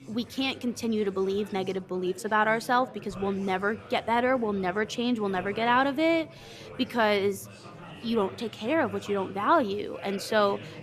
we can't continue to believe negative beliefs about ourselves because we'll never get better we'll never change we'll never get out of it because you don't take care of what you don't value and so